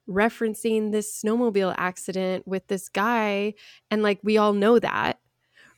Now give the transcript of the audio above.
referencing this snowmobile accident with this guy and like we all know that